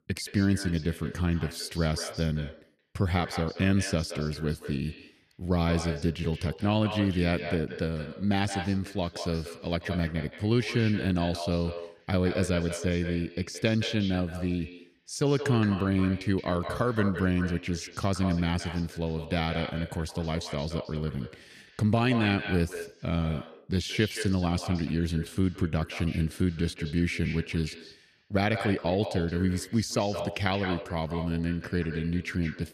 experiencing a different kind of stress than. Perhaps our ancestors, with the rise of digital technology, the the, the massive influx of electromagnetic pollution, and also, I would, as I would say, the extension of the silicon brain to our carbon brains, which is causing a massive inflow of data, and of course the lifestyles that we're living. Combine that with uh, the shifts in the last hundred years in food production and food distribution, which is radically altered and we, we solved the calorie problem and then created a nutrient